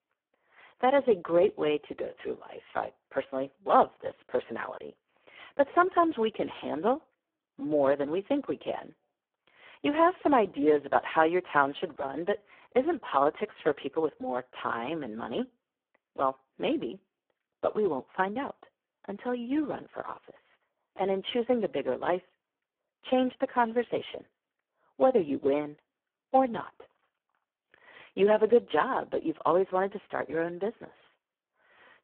That is a great way to go through life. I personally love this personality. But sometimes we can handle more than we think we can. You have some ideas about how your town should run, but isn't politics for people with more time and money? Well, maybe, but we won't find out until you run for office. And in choosing the bigger life, change the conversation, whether you win or not. You have a good job, but you've always wanted to start your own business.